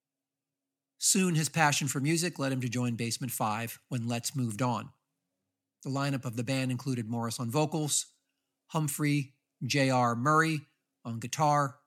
Soon, his passion for music led him to join Basement 5 when Let's Moved On. The lineup of the band included Morris on vocals, Humphrey J.R. Murray on guitar,